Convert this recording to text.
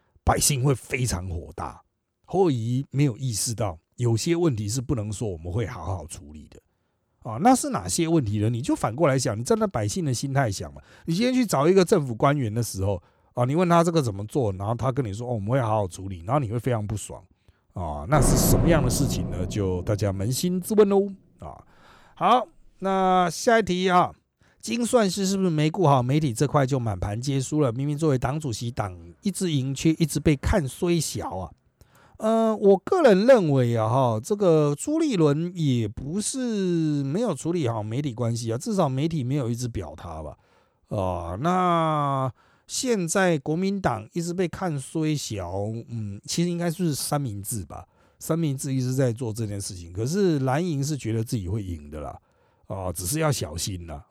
，百姓会非常火大。后羿没有意识到。有些问题是不能说，我们会好好处理的，啊，那是哪些问题呢？你就反过来想，你站在百姓的心态想了，你今天去找一个政府官员的时候，啊，你问他这个怎么做，然后他跟你说，哦，我们会好好处理，然后你会非常不爽，啊，那是什么样的事情呢？就大家扪心自问喽，啊，好，那下一题啊，金算师是不是没顾好媒体这块就满盘皆输了？明明作为党主席，党一直赢，却一直被看衰小啊。呃，我个人认为啊，哈，这个朱立伦也不是没有处理好媒体关系啊，至少媒体没有一直表他吧，哦、呃，那现在国民党一直被看衰小，嗯，其实应该是三明治吧，三明治一直在做这件事情，可是蓝营是觉得自己会赢的啦，哦、呃，只是要小心